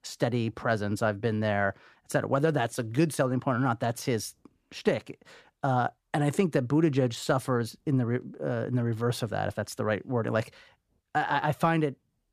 Steady presence. I've been there, et cetera. Whether that's a good selling point or not, that's his shtick. Uh, and I think that judge suffers in the re, uh, in the reverse of that, if that's the right word Like, I, I find it